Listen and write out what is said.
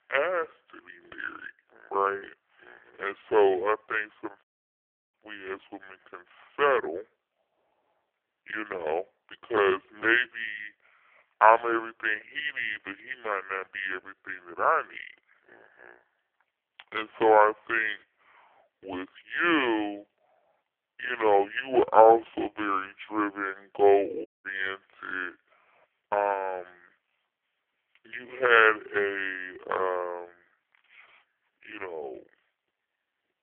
asked to be married mm-hmm, right mm-hmm. and so i think sometimes we as women can settle you know because maybe i'm everything he need but he might not be everything that i need mm-hmm. and so i think with you you know you were also very driven goal oriented um you had a um you know